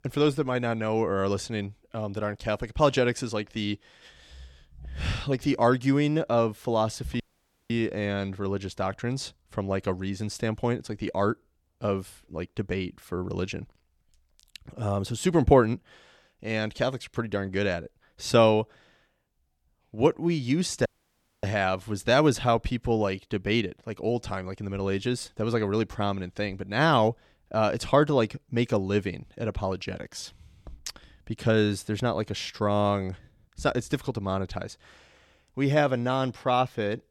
and for those that might not know or are listening um, that aren't catholic apologetics is like the like the arguing of philosophy and religious doctrines from like a reason standpoint it's like the art of like debate for religion um, so super important and catholics are pretty darn good at it so what we used to have was that was how people like debated, like old time, like in the Middle Ages. That was like a really prominent thing. But now uh, it's hard to like make a living at apologetics because there's not like a strong, it's, not, it's difficult to monetize. We have a nonprofit,